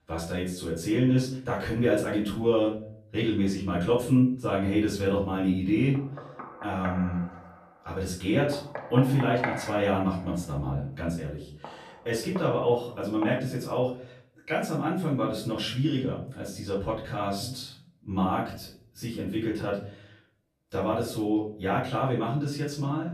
was da jetzt zu erzählen ist. Mhm. Da können wir als Agentur regelmäßig mal klopfen, sagen: Hey, das wäre doch mal eine Idee. Ähm, aber das gärt und vielleicht nach zwei Jahren macht man es da mal, mhm. ganz ehrlich. Es gibt aber auch, also man merkt es jetzt auch, ganz am Anfang war das noch schwieriger, als dieser Podcast-Markt sich entwickelt hat. Da war das so, ja klar, wir machen das jetzt mal.